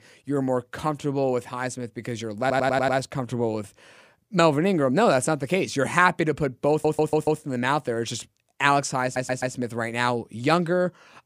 you're more comfortable with Highsmith because you're less comfortable with Melvin Ingram no that's not the case you're happy to put both of them out there it's just Alex Highsmith right now younger